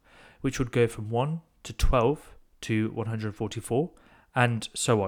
which would go from 1 to 12 to 144 and so